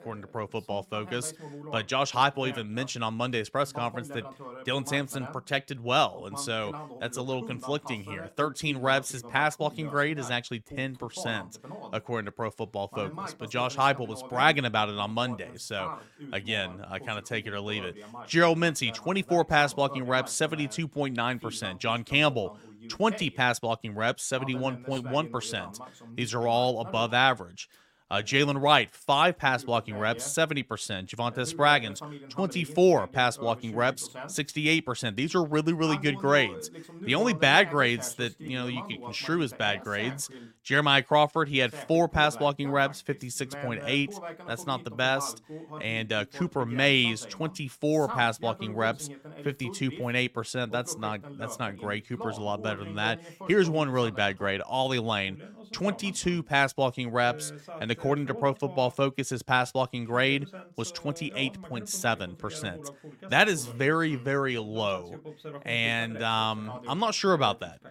to Pro Football Focus. But Josh Heupel even mentioned on Monday's press conference that. Dylan Sampson protected well, and so that's a little conflicting here. 13 reps, his pass blocking grade is actually 10%, according to Pro Football Focus. But Josh Heupel was bragging about it on Monday, so again, I kind of take it or leave it. Gerald Mincy, 24 pass blocking reps, 72.9%. John Campbell, 20 pass blocking reps, 71.1%. These are all above average. Uh, Jalen Wright, five pass blocking reps, 70%. Javante Spragans, 24 pass blocking reps, 68%. These are really, really good grades. The only bad grades that you know you could construe as bad grades. Jeremiah Crawford, he had four pass blocking reps, 56.8. That's not the best. And uh, Cooper Mays, 24 pass blocking reps, 52.8%. That's not that's not great. Cooper's a lot better than that. Here's one really bad grade, Ollie Lane. 22 pass blocking reps, and according to Pro Football Focus, his pass blocking grade was 28.7%. That is very, very low, and um, I'm not sure about that.